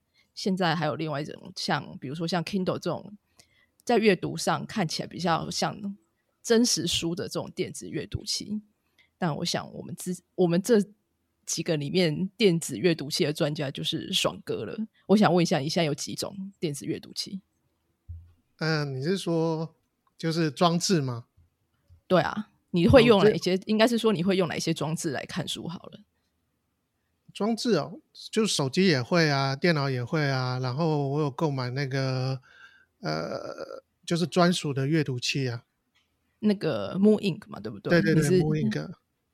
，现在还有另外一种像，像比如说像 Kindle 这种，在阅读上看起来比较像真实书的这种电子阅读器。但我想，我们之我们这。几个里面电子阅读器的专家就是爽哥了。我想问一下，你现在有几种电子阅读器？嗯、呃，你是说就是装置吗？对啊，你会用哪一些？嗯、应该是说你会用哪一些装置来看书好了？装置哦、喔，就是手机也会啊，电脑也会啊。然后我有购买那个呃，就是专属的阅读器啊，那个 Moon Ink 嘛，对不对？对对对，Moon Ink。